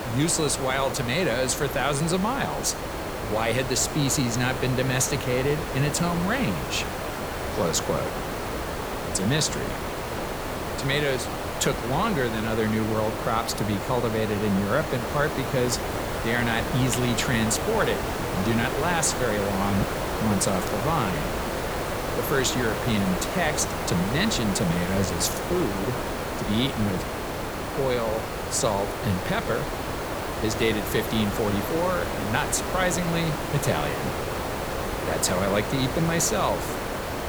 useless wild tomatoes for thousands of miles? Why had the species not been domesticated in its home range? Close quote. It's a mystery. Tomatoes. Took longer than other New World crops to be cultivated in Europe, in part because they are not easily transported and do not last very long once off the vine. The first European text to mention tomatoes as food to be eaten with oil, salt, and pepper is dated 1544 and, not surprisingly, Italian. That's how I like to eat them myself.